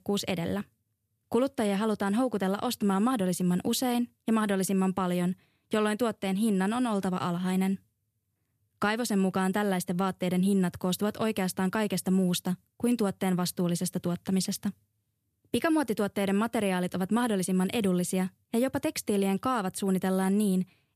kuus edellä. Kuluttajia halutaan houkutella ostamaan mahdollisimman usein ja mahdollisimman paljon jolloin tuotteen hinnan on oltava alhainen. Kaivosen mukaan tällaisten vaatteiden hinnat koostuvat oikeastaan kaikesta muusta kuin tuotteen vastuullisesta tuottamisesta. Pikamuotituotteiden materiaalit ovat mahdollisimman edullisia, ja jopa tekstiilien kaavat suunnitellaan niin,